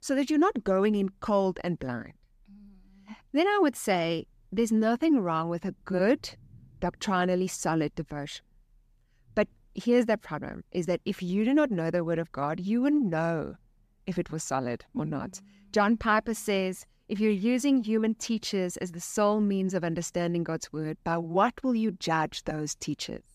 so that you're not going in cold and blind. Mm-hmm. Then I would say there's nothing wrong with a good, doctrinally solid devotion. Here's the problem is that if you do not know the word of God, you would know if it was solid or not. John Piper says if you're using human teachers as the sole means of understanding God's word, by what will you judge those teachers?